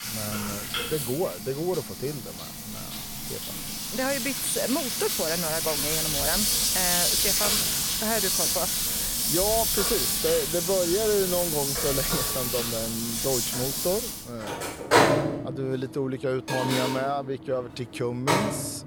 Men det går det går att få till det med, med T15. Det har ju bytts motor på den några gånger genom åren. Eh, Stefan, det här har du koll på? Ja, precis. Det, det började någon gång för länge sedan då med en Deutschmotor. Eh, hade du lite olika utmaningar med, vi gick över till Cummins.